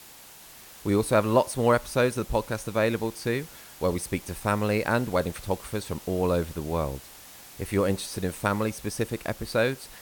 We also have lots more episodes of the podcast available too, where we speak to family and wedding photographers from all over the world. If you're interested in family specific episodes,